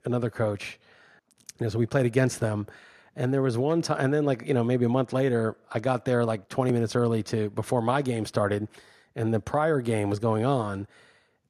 another coach and so we played against them and there was one time and then like, you know, maybe a month later, I got there like 20 minutes early to before my game started, and the prior game was going on,